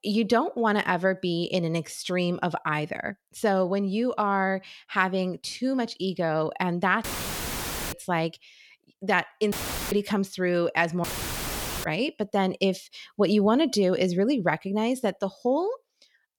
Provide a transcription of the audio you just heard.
you don't want to ever be in an extreme of either. So, when you are having too much ego and that's it's like that insecurity comes through as more right? But then if what you want to do is really recognize that the whole